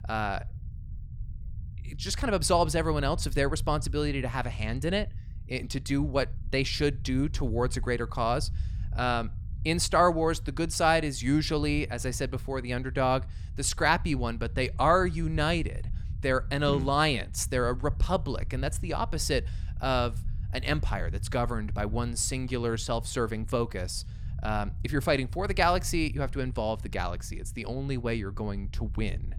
uh, it just kind of absolves everyone else of their responsibility to have a hand in it and to do what they should do towards a greater cause um in star wars the good side is usually as i said before the underdog the scrappy one but they are united they're an mm. alliance they're a republic and that's the opposite of an empire that's governed by one singular self-serving focus um, if you're fighting for the galaxy you have to involve the galaxy it's the only way you're going to win